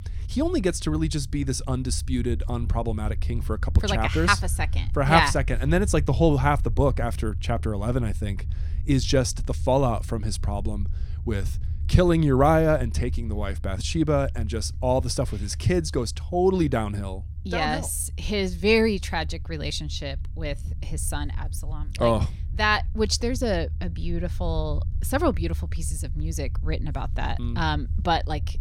he only gets to really just be this undisputed, unproblematic king for a couple for chapters, like a half a second, for a half yeah. second, and then it's like the whole half the book after chapter eleven, I think, is just the fallout from his problem with. Killing Uriah and taking the wife Bathsheba and just all the stuff with his kids goes totally downhill. downhill. Yes, his very tragic relationship with his son Absalom. Like oh, that which there's a, a beautiful several beautiful pieces of music written about that. Mm-hmm. Um, but like,